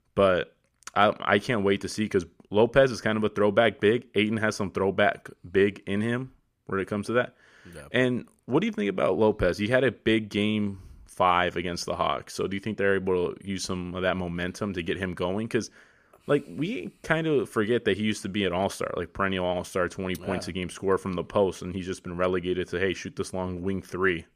But I, I can't wait to see because Lopez is kind of a throwback big. Aiden has some throwback big in him when it comes to that, yeah. and. What do you think about Lopez? He had a big game five against the Hawks. So, do you think they're able to use some of that momentum to get him going? Because, like, we kind of forget that he used to be an all star, like, perennial all star, 20 points yeah. a game score from the post. And he's just been relegated to, hey, shoot this long wing three.